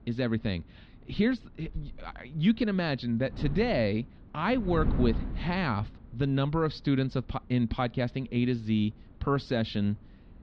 is everything. Here's, you can imagine that today I work with half the number of students of po- in podcasting A to Z per session.